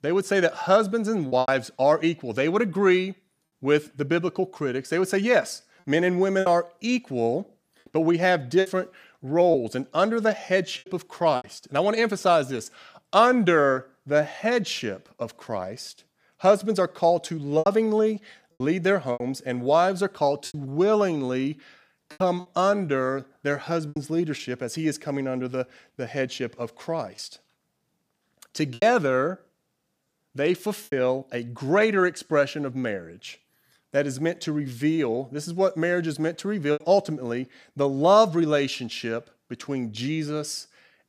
they would say that husbands and wives are equal. They would agree with the biblical critics. They would say, yes, men and women are equal, but we have different Roles and under the headship of Christ, and I want to emphasize this under the headship of Christ, husbands are called to lovingly lead their homes, and wives are called to willingly come under their husband's leadership as he is coming under the, the headship of Christ. Together, they fulfill a greater expression of marriage. That is meant to reveal, this is what marriage is meant to reveal, ultimately, the love relationship between Jesus